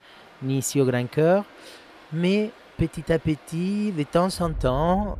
ni sur euh, ni Grand Cœur, mais Petit à petit, de temps en temps,